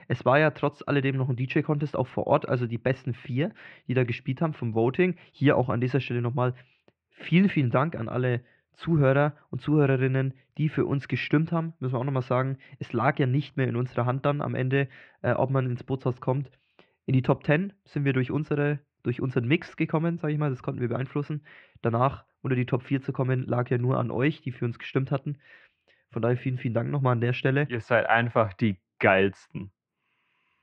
es war ja trotz alledem noch ein DJ-Contest auch vor Ort, also die besten vier, die da gespielt haben vom Voting. Hier auch an dieser Stelle nochmal vielen, vielen Dank an alle. Zuhörer und Zuhörerinnen, die für uns gestimmt haben, müssen wir auch nochmal sagen, es lag ja nicht mehr in unserer Hand dann am Ende, äh, ob man ins Bootshaus kommt. In die Top 10 sind wir durch unsere, durch unseren Mix gekommen, sage ich mal, das konnten wir beeinflussen. Danach, unter die Top 4 zu kommen, lag ja nur an euch, die für uns gestimmt hatten. Von daher vielen, vielen Dank nochmal an der Stelle. Ihr seid einfach die geilsten.